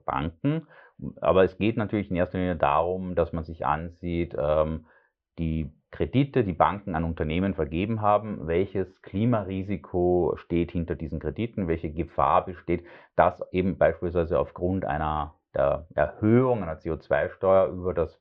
Banken. Aber es geht natürlich in erster Linie darum, dass man sich ansieht, die Kredite, die Banken an Unternehmen vergeben haben, welches Klimarisiko steht hinter diesen Krediten, welche Gefahr besteht, dass eben beispielsweise aufgrund einer der Erhöhung einer CO2-Steuer über das